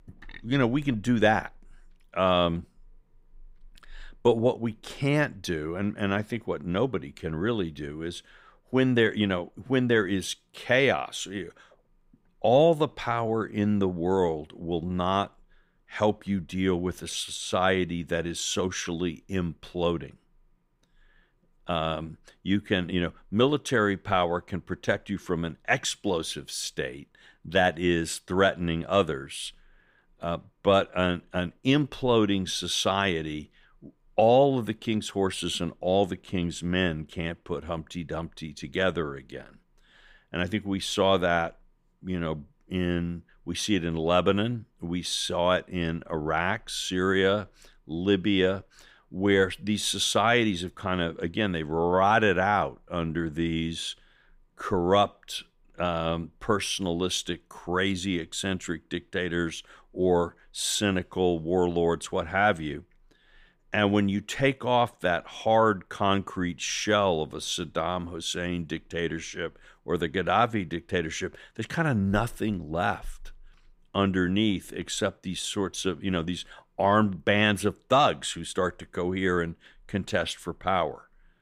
you know we can do that um, but what we can't do and, and I think what nobody can really do is, when there, you know when there is chaos, all the power in the world will not help you deal with a society that is socially imploding. Um, you can, you know military power can protect you from an explosive state that is threatening others, uh, but an, an imploding society, all of the king's horses and all the king's men can't put humpty dumpty together again. and i think we saw that, you know, in, we see it in lebanon, we saw it in iraq, syria, libya, where these societies have kind of, again, they've rotted out under these corrupt, um, personalistic, crazy, eccentric dictators or cynical warlords, what have you. And when you take off that hard concrete shell of a Saddam Hussein dictatorship or the Gaddafi dictatorship, there's kind of nothing left underneath except these sorts of, you know, these armed bands of thugs who start to cohere and contest for power.